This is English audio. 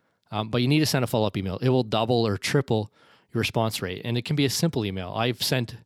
Um, but you need to send a follow up email. It will double or triple your response rate. And it can be a simple email. I've sent